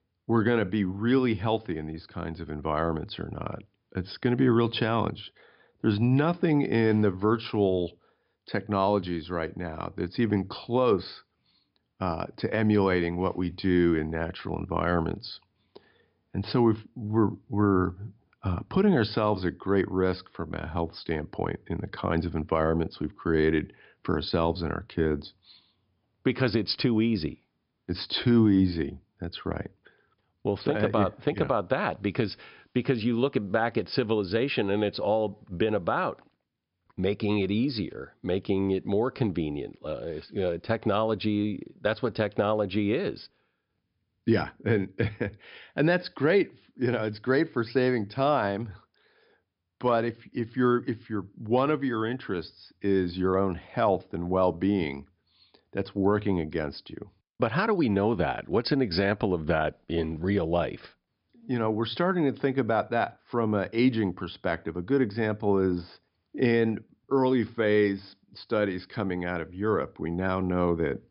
We're going to be really healthy in these kinds of environments or not. It's going to be a real challenge. There's nothing in the virtual technologies right now that's even close uh, to emulating what we do in natural environments. And so we've, we're, we're uh, putting ourselves at great risk from a health standpoint in the kinds of environments we've created for ourselves and our kids. Because it's too easy. It's too easy. That's right. Well, think about uh, yeah, think yeah. about that because because you look at back at civilization and it's all been about making it easier, making it more convenient. Uh, you know, technology that's what technology is. Yeah, and and that's great. You know, it's great for saving time, but if, if you're if you're, one of your interests is your own health and well being, that's working against you. But how do we know that? What's an example of that in real life? You know, we're starting to think about that from an aging perspective. A good example is in early phase studies coming out of Europe. We now know that